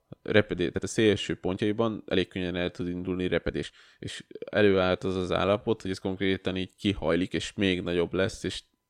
repedés, tehát a szélső pontjaiban elég könnyen el tud indulni repedés. És előállt az az állapot, hogy ez konkrétan így kihajlik, és még nagyobb lesz, és